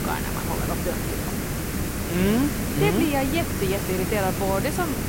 när man håller upp dörren. Till dem. Mm. Mm. Det blir jag jätteirriterad jätte på. Det som,